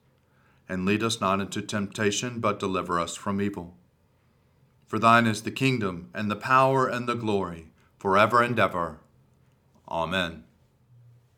And lead us not into temptation, but deliver us from evil. For thine is the kingdom, and the power, and the glory, forever and ever. Amen.